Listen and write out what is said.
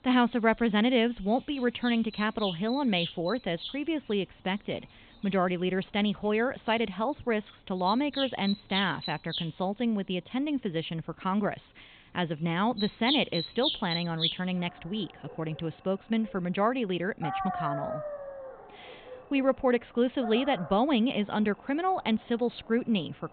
The House of Representatives won't be returning to Capitol Hill on May 4th as previously expected. Majority Leader Steny Hoyer cited health risks to lawmakers and staff after consulting with the attending physician for Congress. As of now, the Senate is still planning on returning next week, according to a spokesman for Majority Leader Mitch McConnell. We report exclusively that Boeing is under criminal and civil scrutiny for